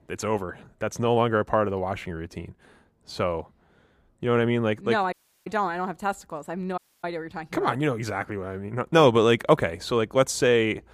it's over that's no longer a part of the washing routine so you know what i mean like, like no i don't i don't have testicles i have no idea what you're talking come about. on you know exactly what i mean no but like okay so like let's say